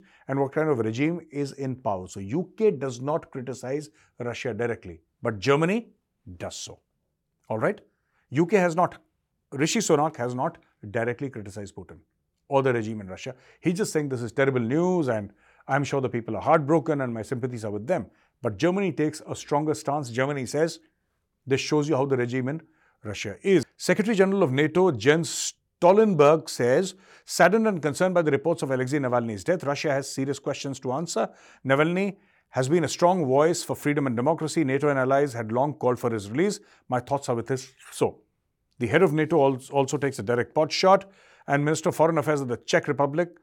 and what kind of regime is in power. So UK does not criticize Russia directly, but Germany does so. All right? UK has not, Rishi Sonak has not directly criticized Putin or the regime in Russia. He's just saying this is terrible news and I'm sure the people are heartbroken and my sympathies are with them. But Germany takes a stronger stance. Germany says, this shows you how the regime in Russia is. Secretary General of NATO, Jens Stoltenberg says, saddened and concerned by the reports of Alexei Navalny's death, Russia has serious questions to answer. Navalny has been a strong voice for freedom and democracy. NATO and allies had long called for his release. My thoughts are with his So, the head of NATO also takes a direct pot shot. And Minister of Foreign Affairs of the Czech Republic,